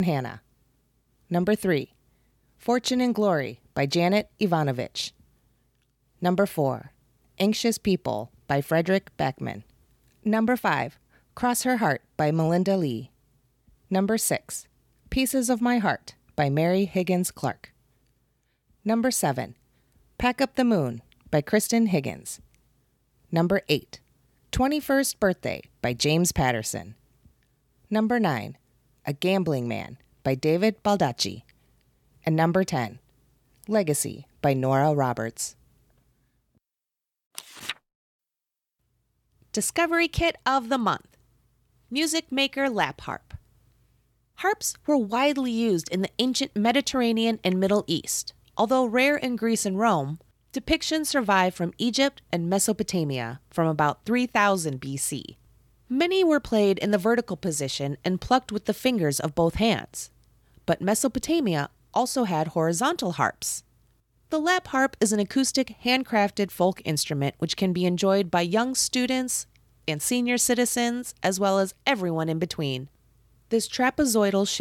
Hanna. Number 3. Fortune and Glory by Janet Ivanovich. Number four, Anxious People by Frederick Beckman. Number five, Cross Her Heart by Melinda Lee. Number six, Pieces of My Heart by Mary Higgins Clark. Number seven, Pack Up the Moon by Kristen Higgins. Number eight, 21st Birthday by James Patterson. Number nine, A Gambling Man by David Baldacci. And number 10, Legacy by Nora Roberts. Discovery Kit of the Month Music Maker Lap Harp. Harps were widely used in the ancient Mediterranean and Middle East. Although rare in Greece and Rome, depictions survive from Egypt and Mesopotamia from about 3000 BC. Many were played in the vertical position and plucked with the fingers of both hands, but Mesopotamia. Also had horizontal harps. The lap harp is an acoustic, handcrafted folk instrument which can be enjoyed by young students and senior citizens as well as everyone in between. This